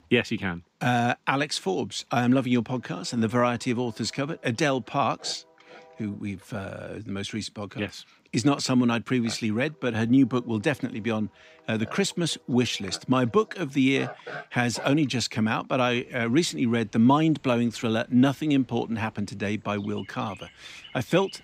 Yes, you can. Uh, Alex Forbes, I am loving your podcast and the variety of authors covered. Adele Parks who we've uh, the most recent podcast yes. is not someone I'd previously read but her new book will definitely be on uh, the Christmas wish list my book of the year has only just come out but I uh, recently read the mind blowing thriller nothing important happened today by Will Carver I felt